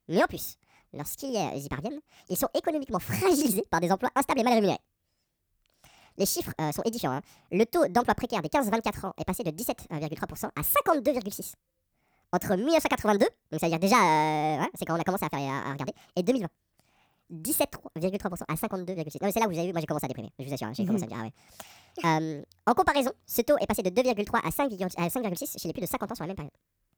mais en plus, lorsqu'ils y, sont, ils y parviennent, ils sont économiquement fragilisés par des emplois instables et mal rémunérés. Les chiffres euh, sont édifiants. Hein. Le taux d'emploi précaire des 15-24 ans est passé de 17,3% à 52,6%. Entre 1982, donc ça veut dire déjà, euh, hein, c'est quand on a commencé à, faire, à, à regarder, et 2020. 17,3% à 52,6%. Non, mais c'est là où vous avez vu, moi j'ai commencé à déprimer, je vous assure, hein, j'ai mmh. commencé à me dire, ah ouais. euh, en comparaison. Ce taux est passé de 2,3 à 5,6 chez les plus de 50 ans sur la même période.